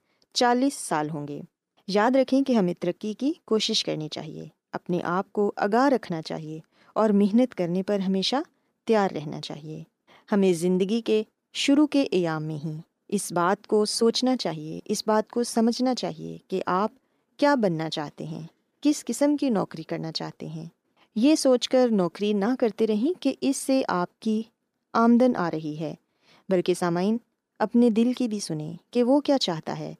چالیس سال ہوں گے یاد رکھیں کہ ہمیں ترقی کی کوشش کرنی چاہیے اپنے آپ کو آگاہ رکھنا چاہیے اور محنت کرنے پر ہمیشہ تیار رہنا چاہیے ہمیں زندگی کے شروع کے ایام میں ہی اس بات کو سوچنا چاہیے اس بات کو سمجھنا چاہیے کہ آپ کیا بننا چاہتے ہیں کس قسم کی نوکری کرنا چاہتے ہیں یہ سوچ کر نوکری نہ کرتے رہیں کہ اس سے آپ کی آمدن آ رہی ہے بلکہ سامعین اپنے دل کی بھی سنیں کہ وہ کیا چاہتا ہے